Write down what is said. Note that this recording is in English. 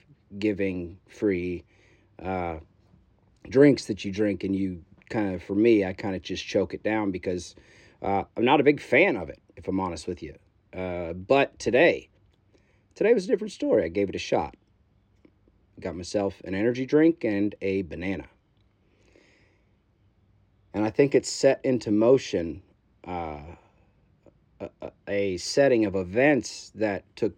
giving free uh, drinks that you drink, and you kind of, for me, I kind of just choke it down because uh, I'm not a big fan of it, if I'm honest with you. Uh, but today, today was a different story. I gave it a shot. I got myself an energy drink and a banana. And I think it set into motion uh, a, a setting of events that took